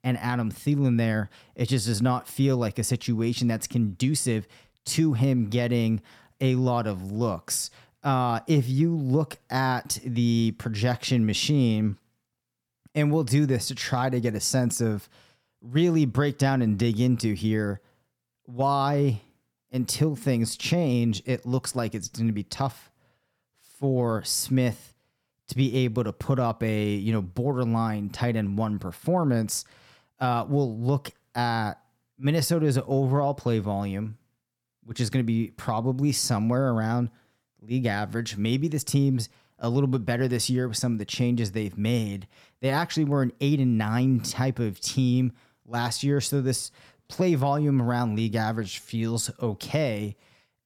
and Adam Thielen, there, it just does not feel like a situation that's conducive to him getting a lot of looks. Uh, if you look at the projection machine, and we'll do this to try to get a sense of, really break down and dig into here, why, until things change, it looks like it's going to be tough for Smith to be able to put up a you know borderline tight end one performance. Uh, we'll look at Minnesota's overall play volume, which is going to be probably somewhere around league average. Maybe this team's a little bit better this year with some of the changes they've made. They actually were an eight and nine type of team last year. So this play volume around league average feels okay.